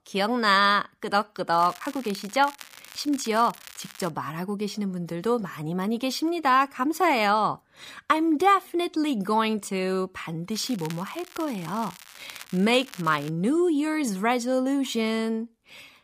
기억나. 끄덕끄덕 하고 계시죠? 심지어 직접 말하고 계시는 분들도 많이 많이 계십니다. 감사해요. I'm definitely going to 반드시 뭐뭐 할 거예요. Make my New Year's resolution.